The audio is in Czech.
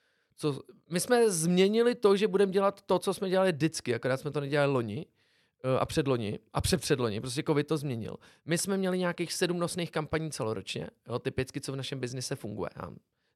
co, my jsme změnili to, že budeme dělat to, co jsme dělali vždycky, akorát jsme to nedělali loni uh, a předloni, a předpředloni, prostě COVID to změnil. My jsme měli nějakých sedmnostných nosných kampaní celoročně, jo, typicky, co v našem biznise funguje. Já.